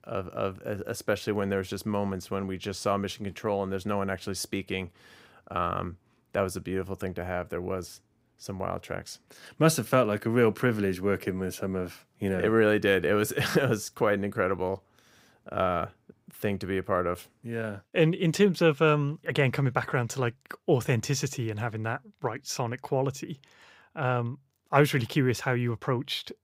Of, of especially when there was just moments when we just saw Mission Control and there's no one actually speaking. Um, that was a beautiful thing to have. There was some wild tracks. Must have felt like a real privilege working with some of you know. It really did. It was it was quite an incredible uh, thing to be a part of. Yeah, and in terms of um, again coming back around to like authenticity and having that right sonic quality. Um, I was really curious how you approached